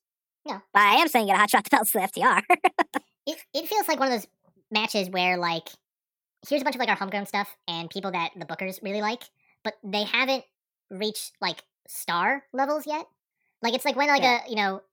No, but well, I am saying you got to hot shot the belts to the FTR. it it feels like one of those matches where like, here's a bunch of like our homegrown stuff and people that the bookers really like, but they haven't reached like star levels yet. Like it's like when like yeah. a you know